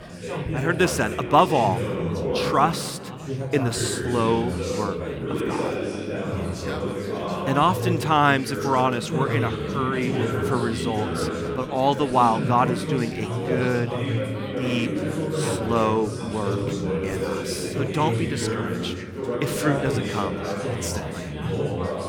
I heard this said, above all, trust in the slow work of God. And oftentimes, if we're honest, we're in a hurry for results, but all the while, God is doing a good, deep, slow work in us so don't be discouraged if fruit doesn't come instantly